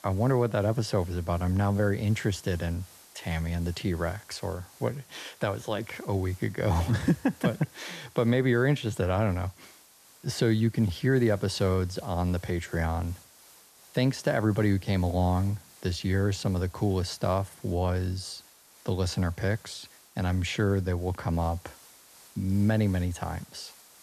I wonder what that episode was about. I'm now very interested in Tammy and the T Rex, or what that was like a week ago. but, but maybe you're interested. I don't know. So you can hear the episodes on the Patreon. Thanks to everybody who came along this year. Some of the coolest stuff was the listener picks, and I'm sure they will come up many, many times.